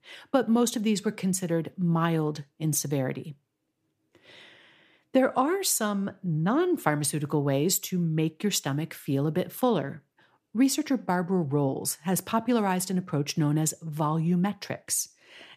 But most of these were considered mild in severity. There are some non pharmaceutical ways to make your stomach feel a bit fuller. Researcher Barbara Rolls has popularized an approach known as volumetrics.